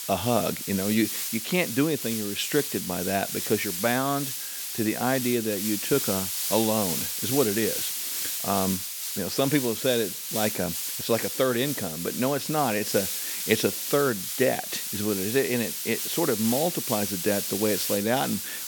a hug. You know, you you can't do anything, you're restricted by that because you're bound to the idea that you took a alone is what it is um, you know some people have said it's like a it's like a third income but no it's not it's a it's a third debt is what it is and it, it sort of multiplies the debt the way it's laid out and